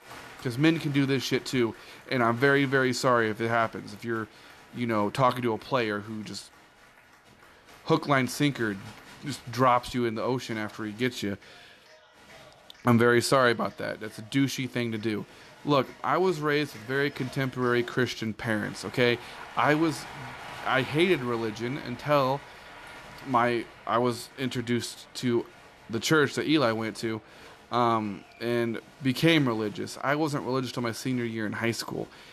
because men can do this shit too and i'm very very sorry if it happens if you're you know talking to a player who just hook line sinker just drops you in the ocean after he gets you I'm very sorry about that. That's a douchey thing to do. Look, I was raised with very contemporary christian parents okay i was I hated religion until my I was introduced to the church that Eli went to um and became religious. I wasn't religious till my senior year in high school,